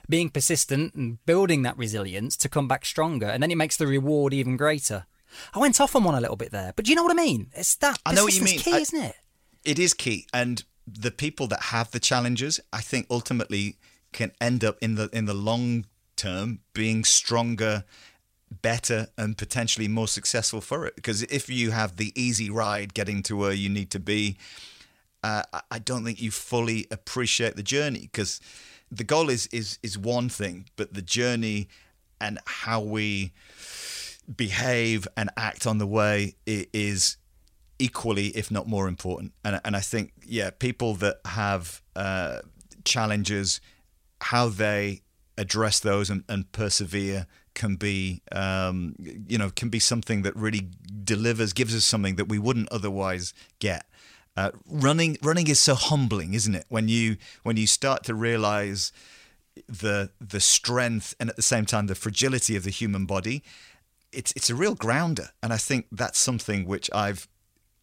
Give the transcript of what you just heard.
being persistent and building that resilience to come back stronger and then it makes the reward even greater I went off on one a little bit there, but do you know what I mean? It's that business key, I, isn't it? It is key, and the people that have the challenges, I think, ultimately can end up in the in the long term being stronger, better, and potentially more successful for it. Because if you have the easy ride getting to where you need to be, uh, I don't think you fully appreciate the journey. Because the goal is is, is one thing, but the journey and how we. Behave and act on the way is equally, if not more important, and and I think yeah, people that have uh, challenges, how they address those and, and persevere can be um, you know can be something that really delivers, gives us something that we wouldn't otherwise get. Uh, running, running is so humbling, isn't it? When you when you start to realise the the strength and at the same time the fragility of the human body. It's it's a real grounder, and I think that's something which I've